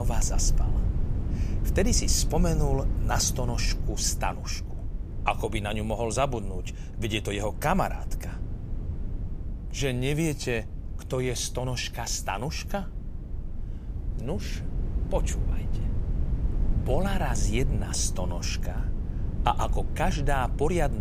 zaspal. Vtedy si spomenul na stonošku stanušku. Ako by na ňu mohol zabudnúť, vidie to jeho kamarátka. Že neviete, kto je stonoška stanuška? Nuž, počúvajte. Bola raz jedna stonožka a ako každá